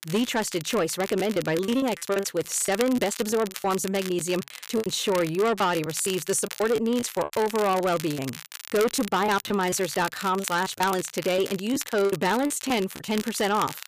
The trusted choice recommended by leading experts with seven best absorbed forms of magnesium to ensure your body receives the support it needs for overall well being. Go to Bioptimizers.com slash balance today and use code BALANCE10 for 10% off.